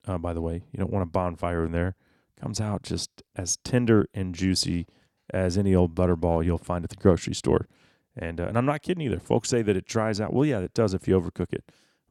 uh, by the way. You don't want a bonfire in there. Comes out just as tender and juicy as any old butterball you'll find at the grocery store. And, uh, and I'm not kidding either. Folks say that it dries out. Well, yeah, it does if you overcook it.